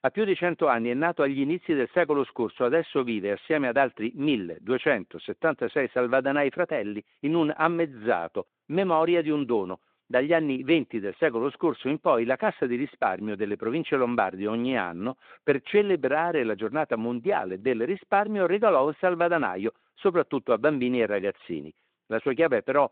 Ha più di cento anni, è nato agli inizi del secolo scorso, adesso vive assieme ad altri 1276 salvadanai fratelli in un ammezzato, memoria di un dono. Dagli anni venti del secolo scorso in poi la Cassa di risparmio delle province lombardie ogni anno, per celebrare la giornata mondiale del risparmio, regalò il salvadanaio, soprattutto a bambini e ragazzini. La sua chiave però